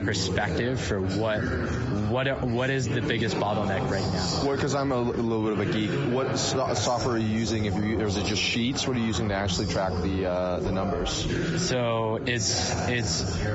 perspective for what what what is the biggest bottleneck right now? Well, because I'm a l- little bit of a geek. what so- software are you using if you or is it just sheets? What are you using to actually track the uh, the numbers? So it's it's